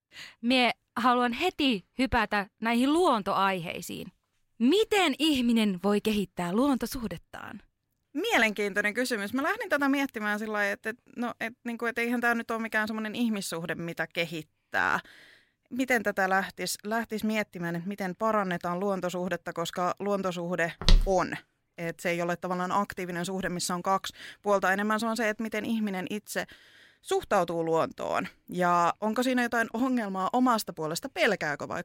Mie haluan heti hypätä näihin luontoaiheisiin. Miten ihminen voi kehittää luontosuhdettaan? Mielenkiintoinen kysymys. Mä lähdin tätä miettimään sillä tavalla, että, no, että, niin että eihän tämä nyt ole mikään sellainen ihmissuhde, mitä kehittää. Miten tätä lähtisi, lähtisi miettimään, että miten parannetaan luontosuhdetta, koska luontosuhde on. Et se ei ole tavallaan aktiivinen suhde, missä on kaksi puolta enemmän. Se on se, että miten ihminen itse suhtautuu luontoon ja onko siinä jotain ongelmaa omasta puolesta, pelkääkö